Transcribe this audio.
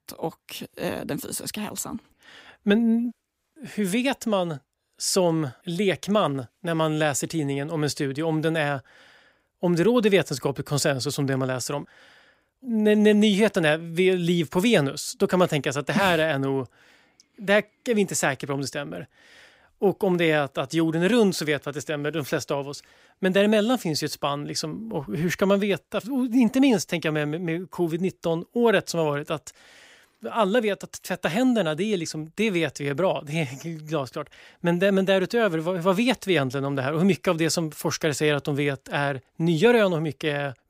och den fysiska hälsan. Men hur vet man som lekman när man läser tidningen om en studie, om den är... Om det råder vetenskaplig konsensus om det man läser om. När, när nyheten är liv på Venus, då kan man tänka sig att det här är nog... Det här är vi inte säkra på om det stämmer. Och om det är att, att jorden är rund så vet vi att det stämmer, de flesta av oss. Men däremellan finns ju ett spann, liksom, och hur ska man veta? Och inte minst tänker jag, med, med covid-19-året som har varit, att... Alla vet att tvätta händerna, det, är liksom, det vet vi är bra, det är glasklart. Men, där, men därutöver, vad, vad vet vi egentligen om det här? Och hur mycket av det som forskare säger att de vet är nya rön och hur mycket